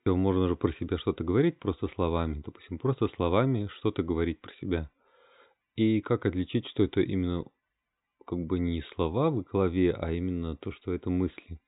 И можно же про себя что-то говорить просто словами. Допустим, просто словами что-то говорить про себя. И как отличить, что это именно как бы не слова в голове, а именно то, что это мысли.